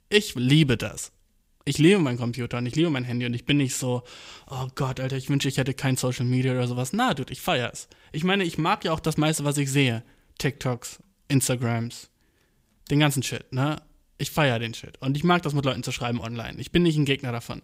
ich liebe das. Ich liebe meinen Computer und ich liebe mein Handy und ich bin nicht so, oh Gott, Alter, ich wünsche, ich hätte kein Social Media oder sowas. Na, du, ich es. Ich meine, ich mag ja auch das meiste, was ich sehe. TikToks, Instagrams, den ganzen Shit, ne? Ich feier den Shit. Und ich mag das, mit Leuten zu schreiben online. Ich bin nicht ein Gegner davon.